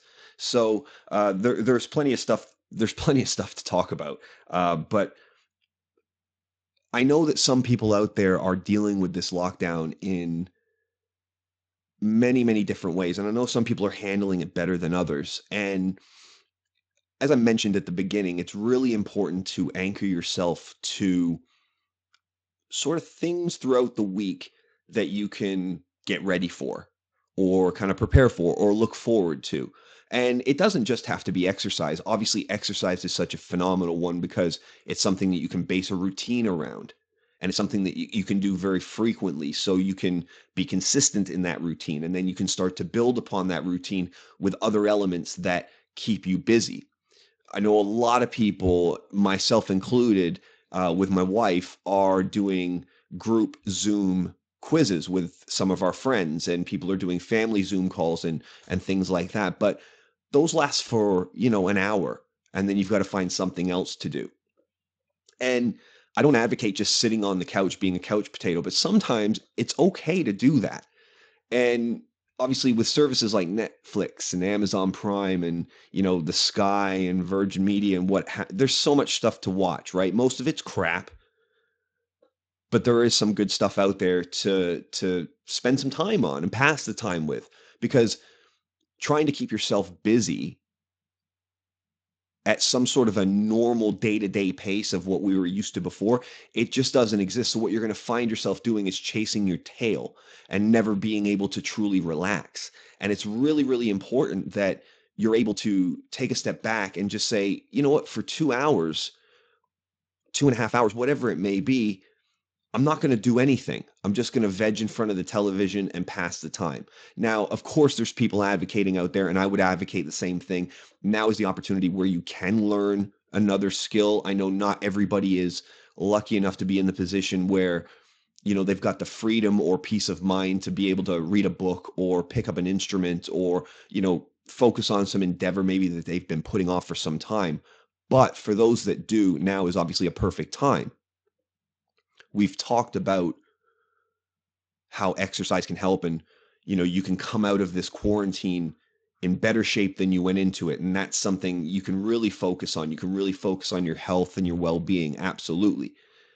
So, uh there there's plenty of stuff there's plenty of stuff to talk about. Uh but I know that some people out there are dealing with this lockdown in many many different ways and I know some people are handling it better than others. And as I mentioned at the beginning, it's really important to anchor yourself to sort of things throughout the week. That you can get ready for or kind of prepare for or look forward to. And it doesn't just have to be exercise. Obviously, exercise is such a phenomenal one because it's something that you can base a routine around and it's something that you, you can do very frequently. So you can be consistent in that routine and then you can start to build upon that routine with other elements that keep you busy. I know a lot of people, myself included, uh, with my wife, are doing group Zoom quizzes with some of our friends and people are doing family zoom calls and and things like that but those last for you know an hour and then you've got to find something else to do and i don't advocate just sitting on the couch being a couch potato but sometimes it's okay to do that and obviously with services like netflix and amazon prime and you know the sky and virgin media and what there's so much stuff to watch right most of it's crap but there is some good stuff out there to to spend some time on and pass the time with because trying to keep yourself busy at some sort of a normal day-to-day pace of what we were used to before it just doesn't exist so what you're going to find yourself doing is chasing your tail and never being able to truly relax and it's really really important that you're able to take a step back and just say you know what for 2 hours two and a half hours whatever it may be i'm not going to do anything i'm just going to veg in front of the television and pass the time now of course there's people advocating out there and i would advocate the same thing now is the opportunity where you can learn another skill i know not everybody is lucky enough to be in the position where you know they've got the freedom or peace of mind to be able to read a book or pick up an instrument or you know focus on some endeavor maybe that they've been putting off for some time but for those that do now is obviously a perfect time we've talked about how exercise can help and you know you can come out of this quarantine in better shape than you went into it and that's something you can really focus on you can really focus on your health and your well-being absolutely